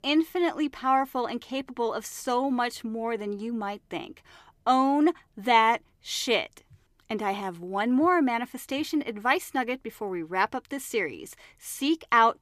infinitely powerful and capable of so much more than you might think. Own that shit. And I have one more manifestation advice nugget before we wrap up this series seek out